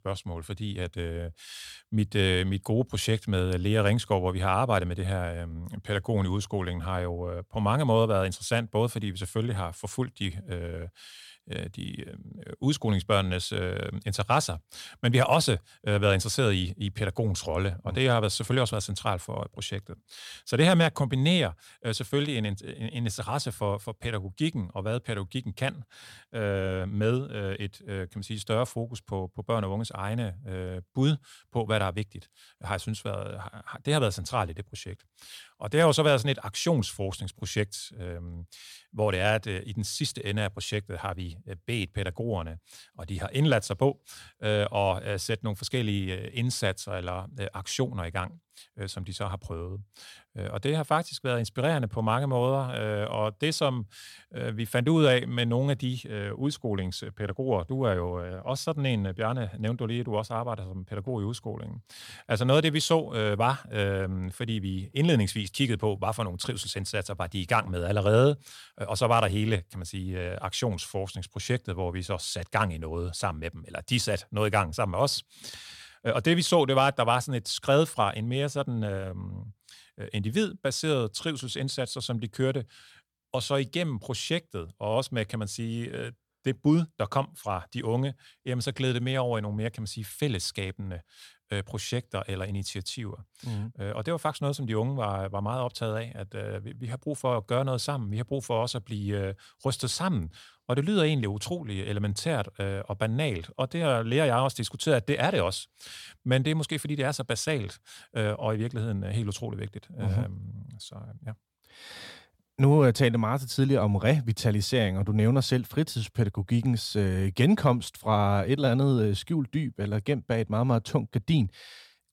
fordi at, øh, mit, øh, mit gode projekt med læger Ringskov, hvor vi har arbejdet med det her øh, pædagogen i udskolingen, har jo øh, på mange måder været interessant, både fordi vi selvfølgelig har forfulgt de øh, de øh, udskolingsbørnenes øh, interesser, men vi har også øh, været interesseret i, i pædagogens rolle, og det har været selvfølgelig også været centralt for projektet. Så det her med at kombinere øh, selvfølgelig en, en, en interesse for, for pædagogikken og hvad pædagogikken kan øh, med et øh, kan man sige, større fokus på, på børn og unges egne øh, bud på, hvad der er vigtigt, har jeg synes, været, har, har, det har været centralt i det projekt. Og det har jo så været sådan et aktionsforskningsprojekt, øh, hvor det er, at øh, i den sidste ende af projektet har vi bedt pædagogerne og de har indlagt sig på og sætte nogle forskellige indsatser eller aktioner i gang som de så har prøvet. Og det har faktisk været inspirerende på mange måder, og det som vi fandt ud af med nogle af de udskolingspædagoger, du er jo også sådan en, Bjarne, nævnte du lige, du også arbejder som pædagog i udskolingen. Altså noget af det, vi så, var, fordi vi indledningsvis kiggede på, hvad for nogle trivselsindsatser var de i gang med allerede, og så var der hele, kan man sige, aktionsforskningsprojektet, hvor vi så satte gang i noget sammen med dem, eller de satte noget i gang sammen med os. Og det vi så, det var, at der var sådan et skred fra en mere øh, individbaseret trivselsindsatser, som de kørte. Og så igennem projektet, og også med, kan man sige. Øh det bud, der kom fra de unge, jamen så glæder det mere over i nogle mere, kan man sige, fællesskabende øh, projekter eller initiativer. Mm. Øh, og det var faktisk noget, som de unge var, var meget optaget af, at øh, vi har brug for at gøre noget sammen, vi har brug for også at blive øh, rystet sammen. Og det lyder egentlig utroligt elementært øh, og banalt, og det lærer jeg også diskuteret, at det er det også. Men det er måske, fordi det er så basalt øh, og i virkeligheden helt utroligt vigtigt. Mm. Øh, øh. Så... ja nu talte meget tidligere om revitalisering, og du nævner selv fritidspædagogikens genkomst fra et eller andet skjult dyb eller gemt bag et meget, meget tungt gardin.